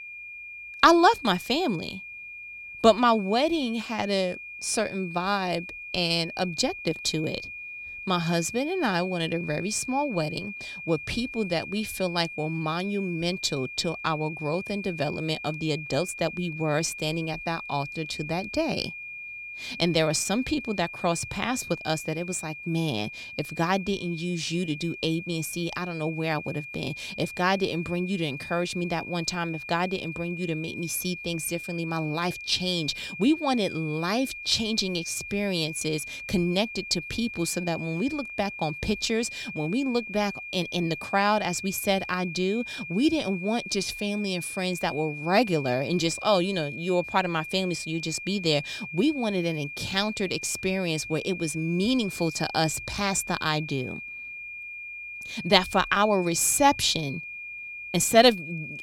I love my family. But my wedding had a certain vibe and objective to it. My husband and I wanted a very small wedding with people that we feel like were monumental to our growth and development of the adults that we were standing at that altar to that day and there are some people that crossed paths with us that it was like man if god didn't use you to do a b and c i don't know where i would have been if god didn't bring you to encourage me that one time if god didn't bring you to make me see things differently my life changed we wanted life changing experiences connected to people so that when we look back on pictures when we look back in, in the crowd as we said i do we didn't want just family and friends that were regular and just oh you know you're part of my family so you just be there we wanted an encountered experience where it was meaningful to us, past the I do. That for our reception, instead of